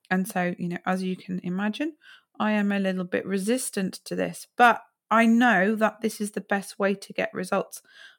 And so, you know, as you can imagine, I am a little bit resistant to this, but I know that this is the best way to get results.